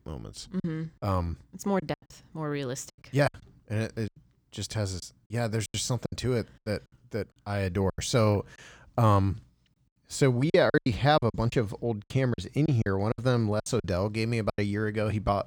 moments mm-hmm. um, it's more depth more realistic yeah and it, it just has this yeah there's just something to it that that I adore so um so we already have a bunch of old cameras in here one of them les o'dell gave me about a year ago he